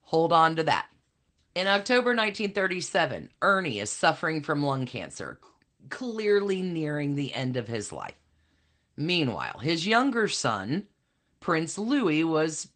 Hold on to that. In October 1937, Ernie is suffering from lung cancer, clearly nearing the end of his life. Meanwhile, his younger son, Prince Louis, was